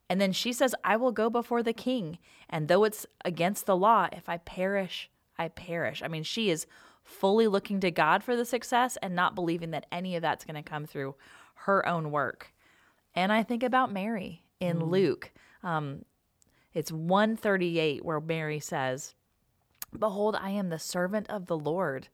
And then she says, I will go before the king. And though it's against the law, if I perish, I perish. I mean, she is fully looking to God for the success and not believing that any of that's going to come through her own work. And I think about Mary in mm-hmm. Luke. Um, it's 138 where Mary says Behold I am the servant of the Lord